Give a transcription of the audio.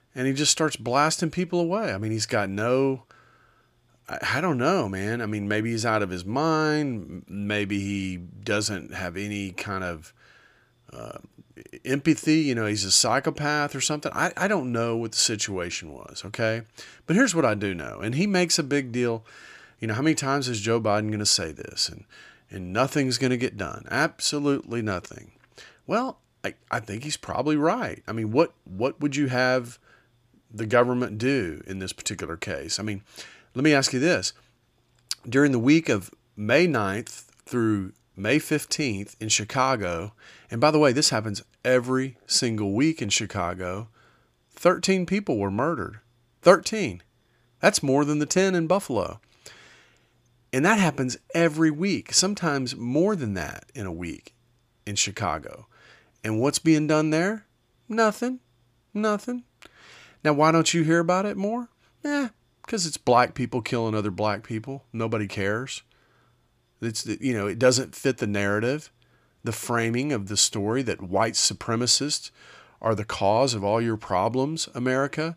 and he just starts blasting people away. I mean, he's got no, I, I don't know, man. I mean, maybe he's out of his mind. Maybe he doesn't have any kind of. Uh, empathy, you know, he's a psychopath or something. I, I don't know what the situation was, okay? But here's what I do know. And he makes a big deal. You know, how many times is Joe Biden gonna say this? And and nothing's gonna get done. Absolutely nothing. Well, I I think he's probably right. I mean what what would you have the government do in this particular case? I mean, let me ask you this. During the week of May 9th through May 15th in Chicago, and by the way, this happens every single week in Chicago. 13 people were murdered. 13. That's more than the 10 in Buffalo. And that happens every week, sometimes more than that in a week in Chicago. And what's being done there? Nothing. Nothing. Now, why don't you hear about it more? Eh, because it's black people killing other black people. Nobody cares. It's, you know It doesn't fit the narrative, the framing of the story that white supremacists are the cause of all your problems, America,